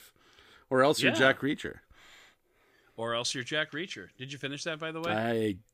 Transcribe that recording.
Or else you're yeah. Jack Reacher. Or else you're Jack Reacher. Did you finish that by the way? I